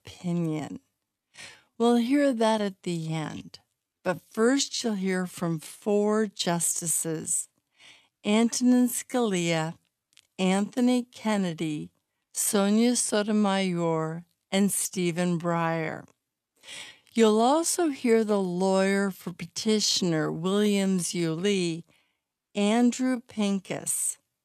We'll hear that at the end, but first you'll hear from four justices Antonin Scalia, Anthony Kennedy, Sonia Sotomayor, and Stephen Breyer. You'll also hear the lawyer for petitioner Williams Yulee, Andrew Pincus.